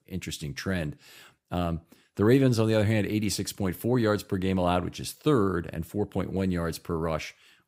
interesting trend. Um, the Ravens, on the other hand, 86.4 yards per game allowed, which is third, and 4.1 yards per rush